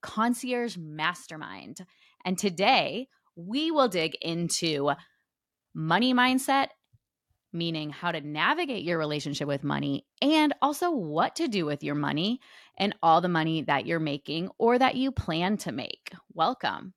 Concierge Mastermind. And today we will dig into money mindset, meaning how to navigate your relationship with money and also what to do with your money and all the money that you're making or that you plan to make. Welcome.